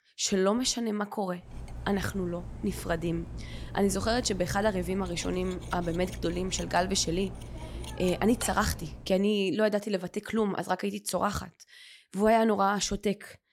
שלא משנה מה קורה, אנחנו לא נפרדים. אני זוכרת שבאחד הריבים הראשונים הבאמת גדולים של גל ושלי, אני צרחתי, כי אני לא ידעתי לבטא כלום, אז רק הייתי צורחת. והוא היה נורא שותק.